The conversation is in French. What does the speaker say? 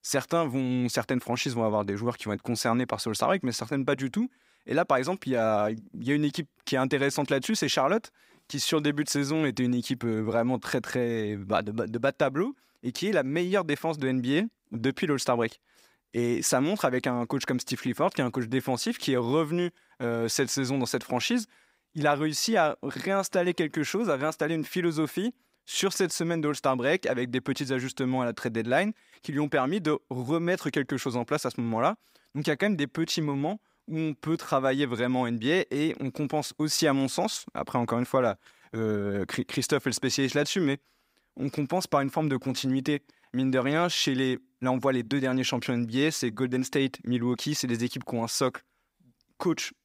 Certains vont, certaines franchises vont avoir des joueurs qui vont être concernés par ce All Star Break, mais certaines pas du tout. Et là, par exemple, il y, y a une équipe qui est intéressante là-dessus, c'est Charlotte. Qui sur le début de saison était une équipe vraiment très très bah, de, de bas de tableau et qui est la meilleure défense de NBA depuis l'All-Star Break et ça montre avec un coach comme Steve Clifford qui est un coach défensif qui est revenu euh, cette saison dans cette franchise il a réussi à réinstaller quelque chose à réinstaller une philosophie sur cette semaine d'All-Star Break avec des petits ajustements à la trade deadline qui lui ont permis de remettre quelque chose en place à ce moment-là donc il y a quand même des petits moments où on peut travailler vraiment NBA et on compense aussi à mon sens, après encore une fois là, euh, Christophe est le spécialiste là-dessus, mais on compense par une forme de continuité. Mine de rien, chez les, là on voit les deux derniers champions NBA, c'est Golden State Milwaukee, c'est des équipes qui ont un socle coach et